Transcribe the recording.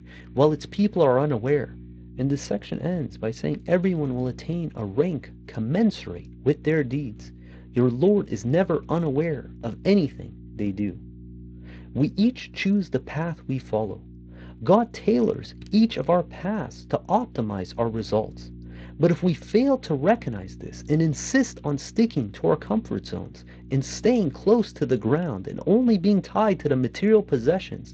while its people are unaware. And this section ends by saying everyone will attain a rank commensurate with their deeds. Your Lord is never unaware of anything they do. We each choose the path we follow. God tailors each of our paths to optimize our results. But if we fail to recognize this and insist on sticking to our comfort zones and staying close to the ground and only being tied to the material possessions,